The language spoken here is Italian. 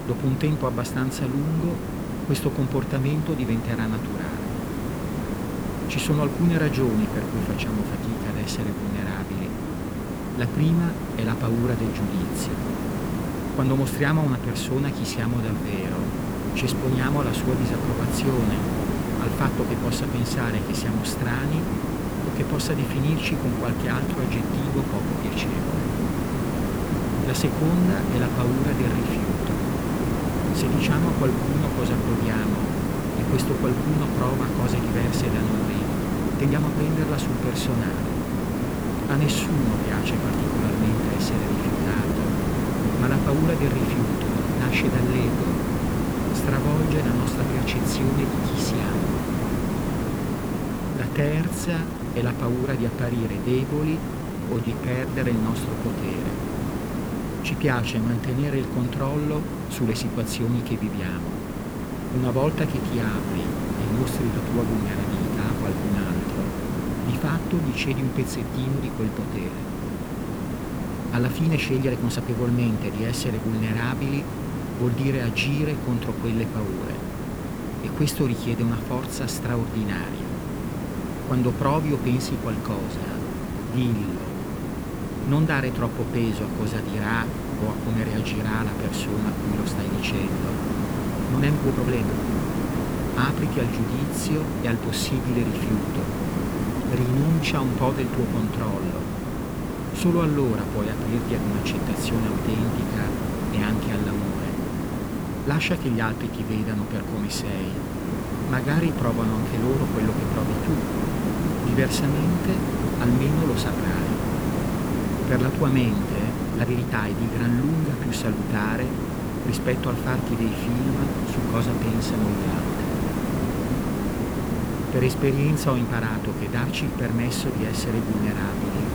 Dopo un tempo abbastanza lungo, questo comportamento diventerà naturale. Ci sono alcune ragioni per cui facciamo fatica ad essere vulnerabili. La prima è la paura del giudizio. Quando mostriamo a una persona chi siamo davvero, ci esponiamo alla sua disapprovazione, al fatto che possa pensare che siamo strani o che possa definirci con qualche altro aggettivo poco piacevole. La seconda è la paura del rifiuto. Se diciamo a qualcuno cosa proviamo e questo qualcuno prova cose diverse da noi, tendiamo a prenderla sul personale. A nessuno piace particolarmente essere rifiutato, ma la paura del rifiuto nasce dall'ego stravolge la nostra percezione di chi siamo. La terza è la paura di apparire deboli o di perdere il nostro potere. Ci piace mantenere il controllo sulle situazioni che viviamo. Una volta che ti apri e mostri la tua vulnerabilità a qualcun altro, di fatto gli cedi un pezzettino di quel potere. Alla fine scegliere consapevolmente di essere vulnerabili vuol dire agire contro quelle paure e questo richiede una forza straordinaria. Quando provi o pensi qualcosa, dillo. Non dare troppo peso a cosa dirà o a come reagirà la persona a cui lo stai dicendo. Non è un tuo problema. Apriti al giudizio e al possibile rifiuto. Rinuncia a un po' del tuo controllo. Solo allora puoi aprirti ad un'accettazione autentica e anche all'amore. Lascia che gli altri ti vedano per come sei. Magari provano anche loro quello che provi tu. Diversamente, almeno lo saprai. Per la tua mente la verità è di gran lunga più salutare rispetto al farti dei film su cosa pensano gli altri. Per esperienza ho imparato che darci il permesso di essere vulnerabili,